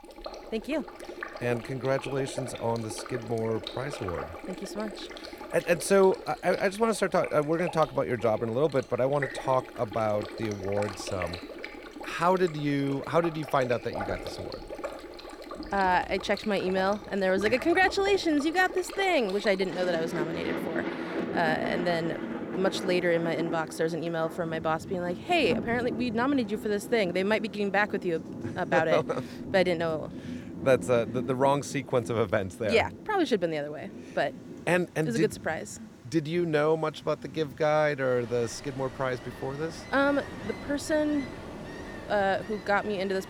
Thank you and congratulations on the skidmore prize award. Thank you so much. And, and so I, I just want to start talk we're going to talk about your job in a little bit, but I want to talk about the award some um, how did you how did you find out that you got this award? Uh, i checked my email and there was like a congratulations you got this thing which i didn't know that i was nominated for uh, and then much later in my inbox there's an email from my boss being like hey apparently we nominated you for this thing they might be getting back with you about it but i didn't know that's uh, the, the wrong sequence of events there yeah probably should have been the other way but and, and it was did, a good surprise did you know much about the give guide or the skidmore prize before this Um, the person uh who got me into this